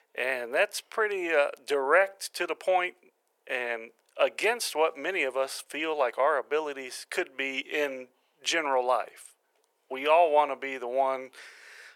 and that's pretty uh, direct to the point and against what many of us feel like our abilities could be in general life. We all want to be the one